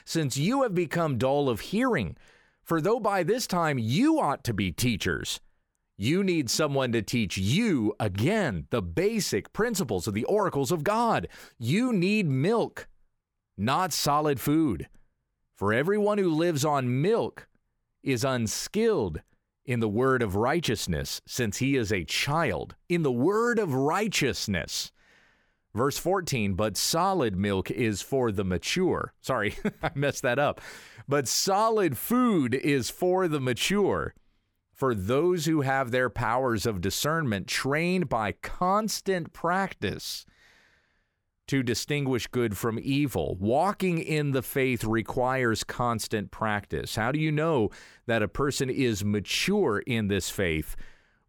since you have become dull of hearing for though by this time you ought to be teachers you need someone to teach you again the basic principles of the oracles of God you need milk not solid food for everyone who lives on milk is unskilled in the word of righteousness, since he is a child. In the word of righteousness. Verse 14, but solid milk is for the mature. Sorry, I messed that up. But solid food is for the mature, for those who have their powers of discernment trained by constant practice. To distinguish good from evil, walking in the faith requires constant practice. How do you know that a person is mature in this faith